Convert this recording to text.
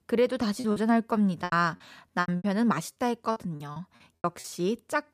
그래도 다시 도전할 겁니다. 남편은 맛있다 했거든요. 역시